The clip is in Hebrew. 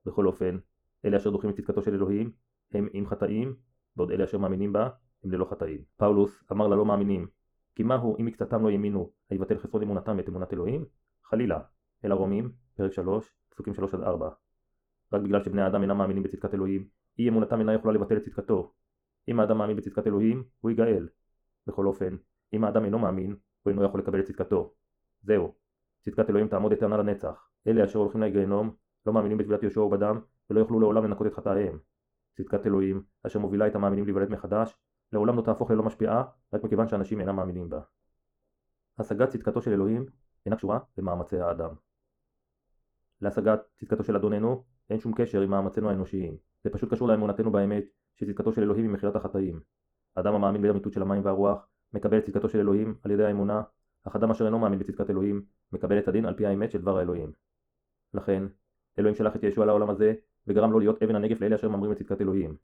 בכל אופן, אלה אשר דוחים את צדקתו של אלוהים הם עם חטאים, בעוד אלה אשר מאמינים בה אם ללא חטאים. פאולוס אמר ללא מאמינים כי מהו אם מקצתם לא האמינו היבטל חסרון אמונתם את אמונת אלוהים? חלילה. אל הרומים, פרק 3, פסוקים 3-4 רק בגלל שבני האדם אינם מאמינים בצדקת אלוהים, אי אמונתם אינה יכולה לבטל את צדקתו. אם האדם מאמין בצדקת אלוהים, הוא ייגאל. בכל אופן, אם האדם אינו מאמין, הוא אינו יכול לקבל את צדקתו. זהו, צדקת אלוהים תעמוד אתנה לנצח, אלה אשר הולכים להגיע לא מאמינים בשבילת יהושע ובדם, ולא יוכלו לעולם לנקות את חטאיהם. צדקת אלוהים, אשר מובילה את המאמינים להיוולד מחדש, לעולם לא תהפוך ללא משפיעה, רק מכיוון שאנשים אינם מאמינים בה. השגת צדקתו של אלוהים אינה קשורה למאמצי האדם. להשגת צדקתו של אדוננו, אין שום קשר עם מאמצינו האנושיים, זה פשוט קשור לאמונתנו באמת שצדקתו של אלוהים היא מכילת החטאים. אדם המאמין באמיתות של המים והרוח מקבל את צדקתו של אלוהים על ידי האמונה, אך אדם אשר אינו מאמין בצדקת אלוהים מקבל את הדין על פי האמת של דבר האלוהים. לכן, אלוהים שלח את ישוע לעולם הזה וגרם לו להיות אבן הנגף לאלה אשר ממרים את צדקת אלוהים.